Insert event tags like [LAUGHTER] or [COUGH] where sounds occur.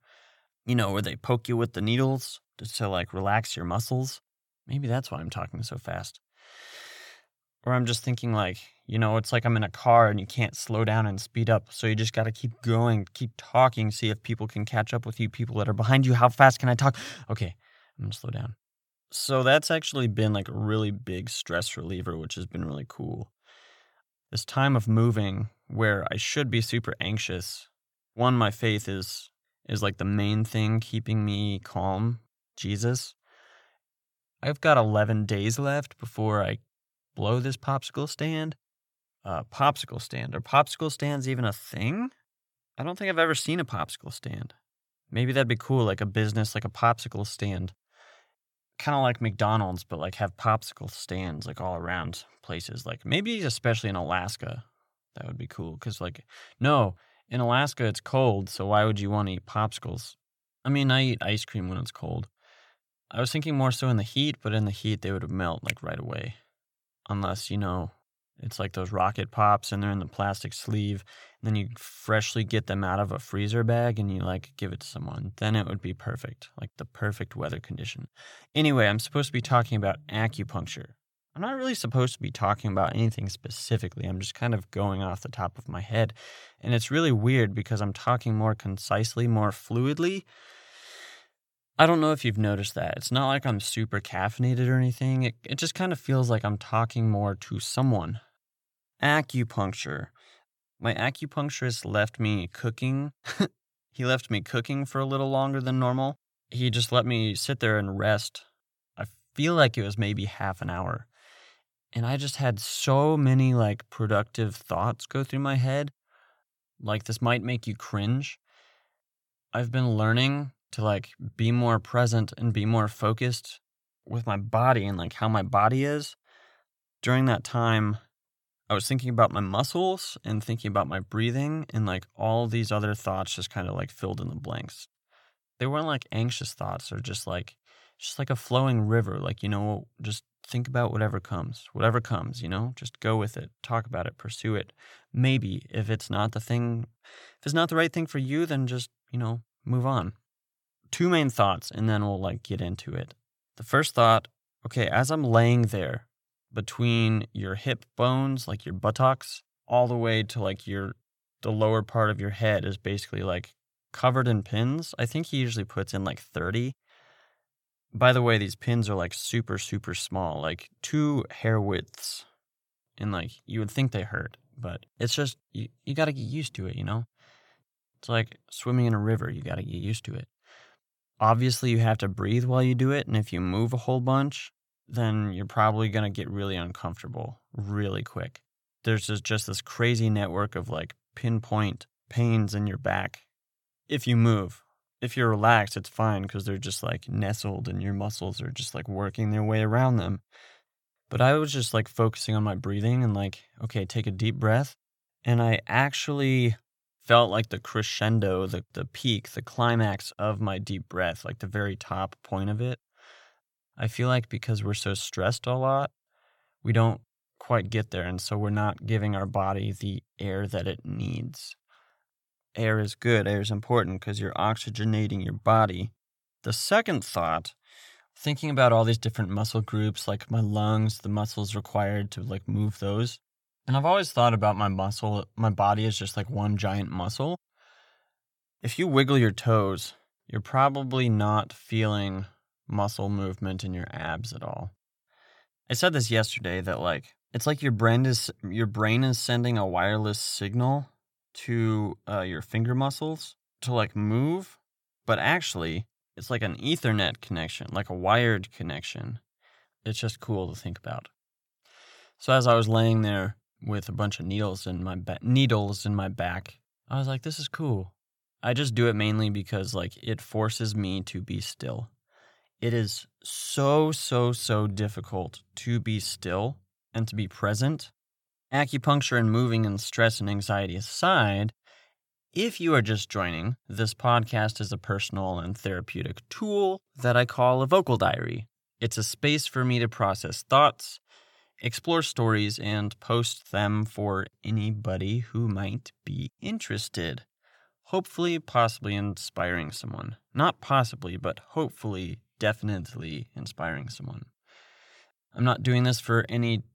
you know where they poke you with the needles just to like relax your muscles maybe that's why i'm talking so fast or i'm just thinking like you know it's like i'm in a car and you can't slow down and speed up so you just gotta keep going keep talking see if people can catch up with you people that are behind you how fast can i talk okay I'm gonna slow down. So that's actually been like a really big stress reliever, which has been really cool. This time of moving, where I should be super anxious. One, my faith is is like the main thing keeping me calm. Jesus, I've got eleven days left before I blow this popsicle stand. Uh, popsicle stand. Are popsicle stands even a thing? I don't think I've ever seen a popsicle stand. Maybe that'd be cool, like a business, like a popsicle stand kind of like mcdonald's but like have popsicle stands like all around places like maybe especially in alaska that would be cool because like no in alaska it's cold so why would you want to eat popsicles i mean i eat ice cream when it's cold i was thinking more so in the heat but in the heat they would melt like right away unless you know it's like those rocket pops and they're in the plastic sleeve and then you freshly get them out of a freezer bag and you like give it to someone then it would be perfect like the perfect weather condition. Anyway, I'm supposed to be talking about acupuncture. I'm not really supposed to be talking about anything specifically. I'm just kind of going off the top of my head and it's really weird because I'm talking more concisely, more fluidly I don't know if you've noticed that. It's not like I'm super caffeinated or anything. It, it just kind of feels like I'm talking more to someone. Acupuncture. My acupuncturist left me cooking. [LAUGHS] he left me cooking for a little longer than normal. He just let me sit there and rest. I feel like it was maybe half an hour. And I just had so many like productive thoughts go through my head. Like this might make you cringe. I've been learning to like be more present and be more focused with my body and like how my body is during that time i was thinking about my muscles and thinking about my breathing and like all these other thoughts just kind of like filled in the blanks they weren't like anxious thoughts or just like just like a flowing river like you know just think about whatever comes whatever comes you know just go with it talk about it pursue it maybe if it's not the thing if it's not the right thing for you then just you know move on two main thoughts and then we'll like get into it. The first thought, okay, as I'm laying there between your hip bones, like your buttocks, all the way to like your the lower part of your head is basically like covered in pins. I think he usually puts in like 30. By the way, these pins are like super super small, like two hair widths and like you would think they hurt, but it's just you, you got to get used to it, you know. It's like swimming in a river, you got to get used to it. Obviously, you have to breathe while you do it. And if you move a whole bunch, then you're probably going to get really uncomfortable really quick. There's just, just this crazy network of like pinpoint pains in your back. If you move, if you're relaxed, it's fine because they're just like nestled and your muscles are just like working their way around them. But I was just like focusing on my breathing and like, okay, take a deep breath. And I actually felt like the crescendo the, the peak the climax of my deep breath like the very top point of it i feel like because we're so stressed a lot we don't quite get there and so we're not giving our body the air that it needs air is good air is important because you're oxygenating your body the second thought thinking about all these different muscle groups like my lungs the muscles required to like move those and I've always thought about my muscle. My body is just like one giant muscle. If you wiggle your toes, you're probably not feeling muscle movement in your abs at all. I said this yesterday that like it's like your brain is your brain is sending a wireless signal to uh, your finger muscles to like move, but actually it's like an Ethernet connection, like a wired connection. It's just cool to think about. So as I was laying there with a bunch of needles in, my ba- needles in my back i was like this is cool i just do it mainly because like it forces me to be still it is so so so difficult to be still and to be present. acupuncture and moving and stress and anxiety aside if you are just joining this podcast is a personal and therapeutic tool that i call a vocal diary it's a space for me to process thoughts explore stories and post them for anybody who might be interested hopefully possibly inspiring someone not possibly but hopefully definitely inspiring someone i'm not doing this for any